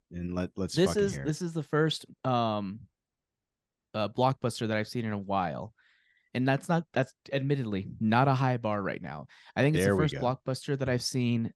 And let let's. This is hear it. this is the first um, uh blockbuster that I've seen in a while, and that's not that's admittedly not a high bar right now. I think it's there the first blockbuster that I've seen